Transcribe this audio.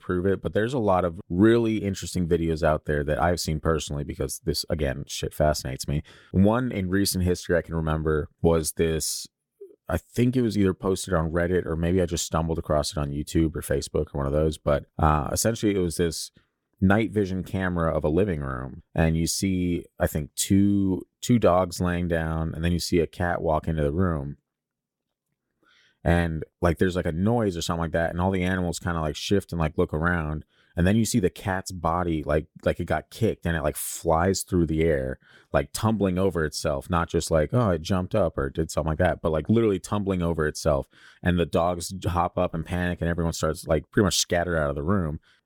prove it, but there's a lot of really interesting videos out there that I've seen personally because this, again, shit fascinates me. One in recent history I can remember was this i think it was either posted on reddit or maybe i just stumbled across it on youtube or facebook or one of those but uh, essentially it was this night vision camera of a living room and you see i think two two dogs laying down and then you see a cat walk into the room and like there's like a noise or something like that and all the animals kind of like shift and like look around and then you see the cat's body like like it got kicked and it like flies through the air, like tumbling over itself, not just like, oh, it jumped up or it did something like that, but like literally tumbling over itself and the dogs hop up and panic and everyone starts like pretty much scattered out of the room.